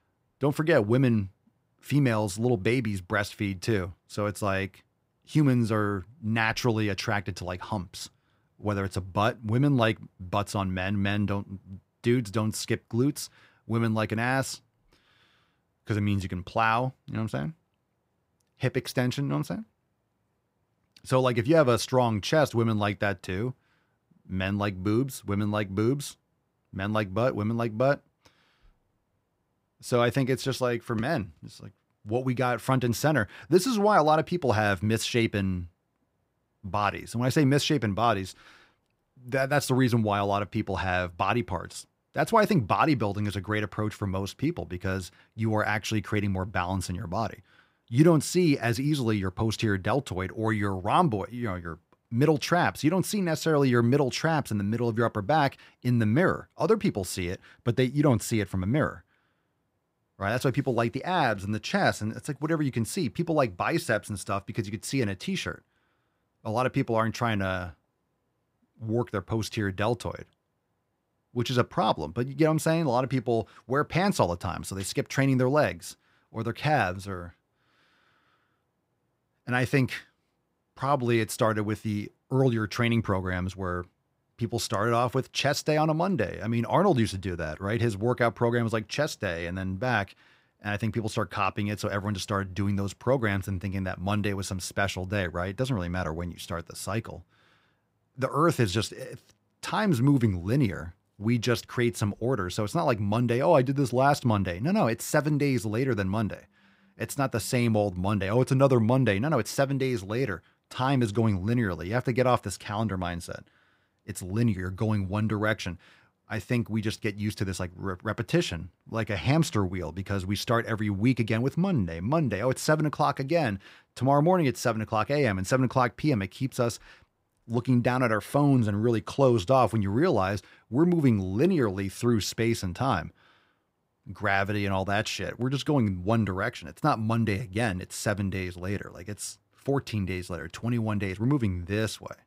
Don't forget women females little babies breastfeed too. So it's like humans are naturally attracted to like humps. Whether it's a butt, women like butts on men. Men don't, dudes don't skip glutes. Women like an ass because it means you can plow. You know what I'm saying? Hip extension. You know what I'm saying? So, like, if you have a strong chest, women like that too. Men like boobs. Women like boobs. Men like butt. Women like butt. So, I think it's just like for men, it's like what we got front and center. This is why a lot of people have misshapen bodies and when i say misshapen bodies that, that's the reason why a lot of people have body parts that's why i think bodybuilding is a great approach for most people because you are actually creating more balance in your body you don't see as easily your posterior deltoid or your rhomboid you know your middle traps you don't see necessarily your middle traps in the middle of your upper back in the mirror other people see it but they you don't see it from a mirror right that's why people like the abs and the chest and it's like whatever you can see people like biceps and stuff because you could see in a t-shirt a lot of people aren't trying to work their posterior deltoid which is a problem but you get what i'm saying a lot of people wear pants all the time so they skip training their legs or their calves or and i think probably it started with the earlier training programs where people started off with chest day on a monday i mean arnold used to do that right his workout program was like chest day and then back and I think people start copying it. So everyone just started doing those programs and thinking that Monday was some special day, right? It doesn't really matter when you start the cycle. The earth is just, if time's moving linear. We just create some order. So it's not like Monday, oh, I did this last Monday. No, no, it's seven days later than Monday. It's not the same old Monday. Oh, it's another Monday. No, no, it's seven days later. Time is going linearly. You have to get off this calendar mindset. It's linear, you're going one direction i think we just get used to this like re- repetition like a hamster wheel because we start every week again with monday monday oh it's 7 o'clock again tomorrow morning it's 7 o'clock am and 7 o'clock pm it keeps us looking down at our phones and really closed off when you realize we're moving linearly through space and time gravity and all that shit we're just going one direction it's not monday again it's seven days later like it's 14 days later 21 days we're moving this way